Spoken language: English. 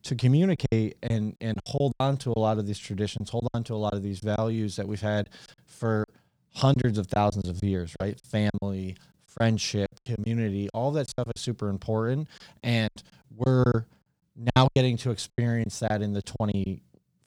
to communicate and and hold on to a lot of these traditions, hold on to a lot of these values that we've had for. Hundreds of thousands of years, right? Yeah. Family, friendship, community, all that stuff is super important. And we're now getting to experience that in the 21st